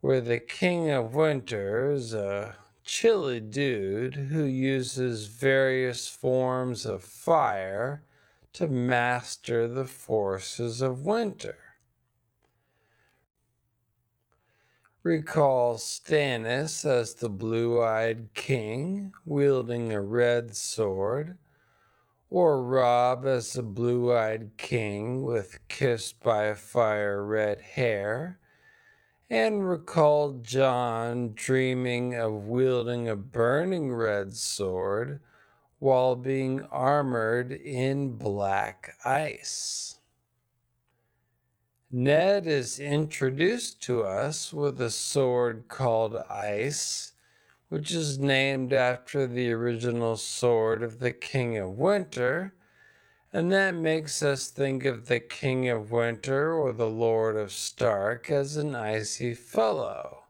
Where the King of Winter is a chilly dude who uses various forms of fire to master the forces of winter. Recall Stannis as the blue eyed king wielding a red sword, or Rob as the blue eyed king with kissed by fire red hair, and recall John dreaming of wielding a burning red sword while being armored in black ice. Ned is introduced to us with a sword called Ice, which is named after the original sword of the King of Winter. And that makes us think of the King of Winter or the Lord of Stark as an icy fellow,